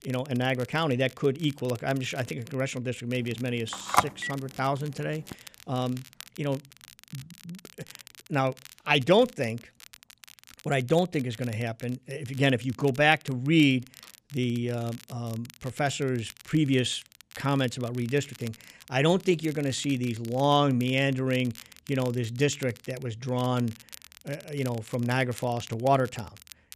you know, and niagara county, that could equal, I'm sure, i think, a congressional district maybe as many as 600,000 today. Um, you know, now, I don't think what I don't think is going to happen. If again, if you go back to read the uh, um, professor's previous comments about redistricting, I don't think you're going to see these long meandering, you know, this district that was drawn, uh, you know, from Niagara Falls to Watertown,